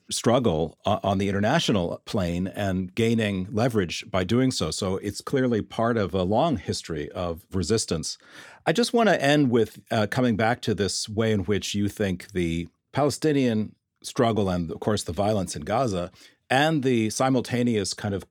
struggle uh, on the international plane and gaining leverage by doing so. So it's clearly part of a long history of resistance. I just want to end with uh, coming back to this way in which you think the Palestinian struggle and, of course, the violence in Gaza and the simultaneous kind of